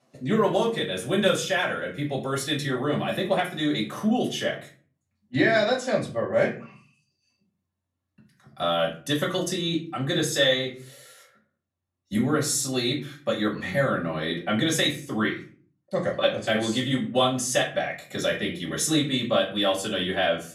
you're awoken as windows shatter and people burst into your room i think we'll have to do a cool check yeah that sounds about right uh, difficulty i'm going to say you were asleep but you're paranoid i'm going to say three okay but that's nice. i will give you one setback because i think you were sleepy but we also know you have